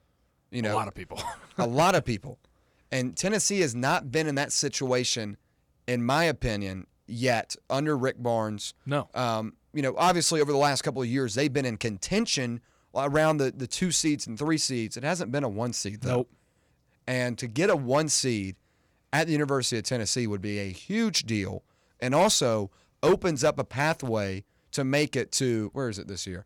You know, a lot of people. a lot of people. And Tennessee has not been in that situation, in my opinion, yet under Rick Barnes. No. Um, you know, obviously, over the last couple of years, they've been in contention around the, the two seeds and three seeds. It hasn't been a one seed, though. Nope. And to get a one seed at the University of Tennessee would be a huge deal and also opens up a pathway to make it to, where is it this year?